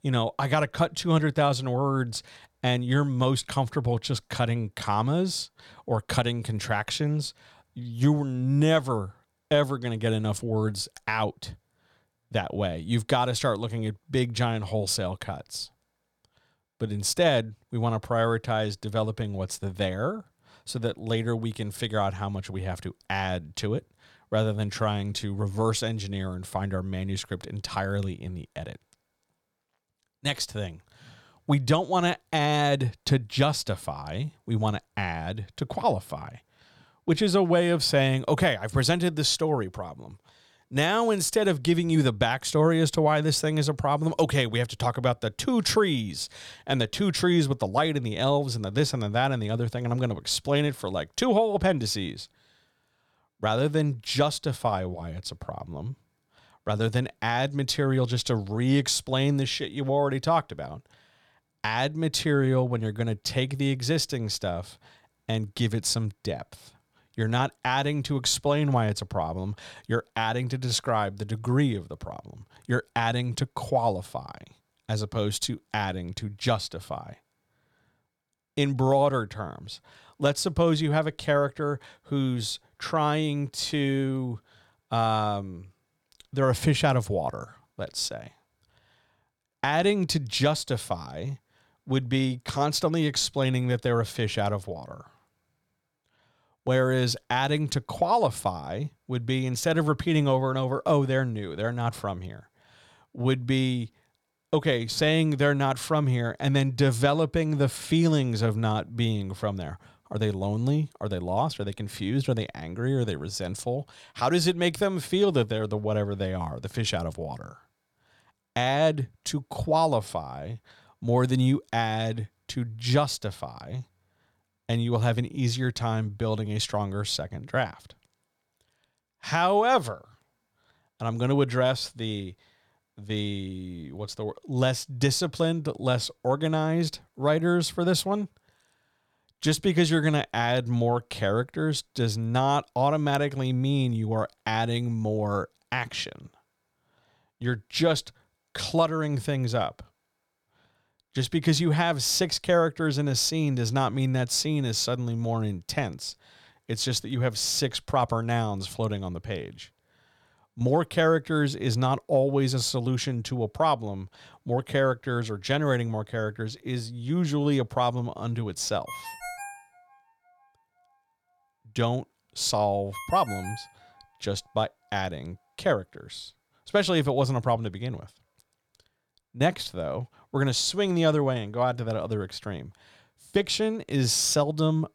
you know, I got to cut 200,000 words and you're most comfortable just cutting commas or cutting contractions, you're never, ever gonna get enough words out that way. You've gotta start looking at big, giant, wholesale cuts. But instead, we wanna prioritize developing what's the there so that later we can figure out how much we have to add to it rather than trying to reverse engineer and find our manuscript entirely in the edit. Next thing we don't want to add to justify we want to add to qualify which is a way of saying okay i've presented the story problem now instead of giving you the backstory as to why this thing is a problem okay we have to talk about the two trees and the two trees with the light and the elves and the this and the that and the other thing and i'm going to explain it for like two whole appendices rather than justify why it's a problem rather than add material just to re-explain the shit you already talked about Add material when you're going to take the existing stuff and give it some depth. You're not adding to explain why it's a problem. You're adding to describe the degree of the problem. You're adding to qualify as opposed to adding to justify. In broader terms, let's suppose you have a character who's trying to, um, they're a fish out of water, let's say. Adding to justify. Would be constantly explaining that they're a fish out of water. Whereas adding to qualify would be instead of repeating over and over, oh, they're new, they're not from here, would be, okay, saying they're not from here and then developing the feelings of not being from there. Are they lonely? Are they lost? Are they confused? Are they angry? Are they resentful? How does it make them feel that they're the whatever they are, the fish out of water? Add to qualify more than you add to justify and you will have an easier time building a stronger second draft however and i'm going to address the the what's the word? less disciplined less organized writers for this one just because you're going to add more characters does not automatically mean you are adding more action you're just cluttering things up just because you have six characters in a scene does not mean that scene is suddenly more intense. It's just that you have six proper nouns floating on the page. More characters is not always a solution to a problem. More characters or generating more characters is usually a problem unto itself. Don't solve problems just by adding characters, especially if it wasn't a problem to begin with. Next, though we're going to swing the other way and go out to that other extreme. Fiction is seldom